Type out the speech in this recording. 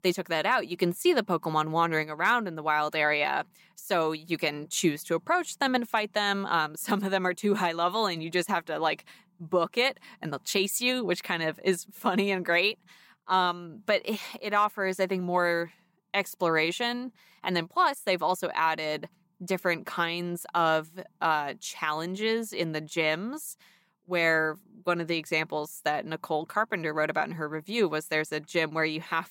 they took that out you can see the pokemon wandering around in the wild area so you can choose to approach them and fight them um, some of them are too high level and you just have to like book it and they'll chase you which kind of is funny and great um, but it offers i think more exploration and then plus they've also added different kinds of uh challenges in the gyms where one of the examples that Nicole Carpenter wrote about in her review was there's a gym where you